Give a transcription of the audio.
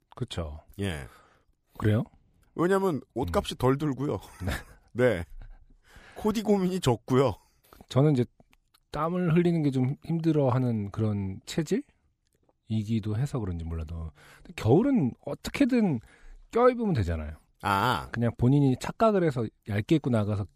그렇죠 예. 그래요? 왜냐하면 옷값이 음. 덜 들고요 네. 네 코디 고민이 적고요 저는 이제 땀을 흘리는 게좀 힘들어 하는 그런 체질? 이기도 해서 그런지 몰라도. 겨울은 어떻게든 껴 입으면 되잖아요. 아. 그냥 본인이 착각을 해서 얇게 입고 나가서